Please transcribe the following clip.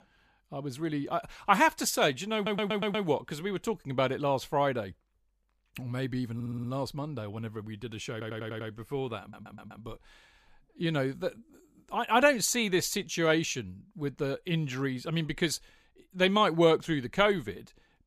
I was really. I I have to say, do you know what? Because we were talking about it last Friday, or maybe even last Monday, whenever we did a show before that. But you know, I I don't see this situation with the injuries. I mean, because. They might work through the COVID,